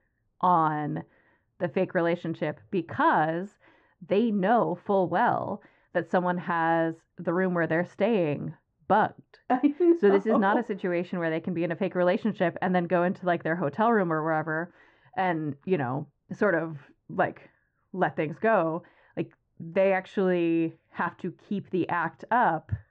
on the fake relationship because they know full well that someone has the room where they're staying. Bugged. So, this is not a situation where they can be in a fake relationship and then go into like their hotel room or wherever and, you know, sort of like let things go. Like, they actually have to keep the act up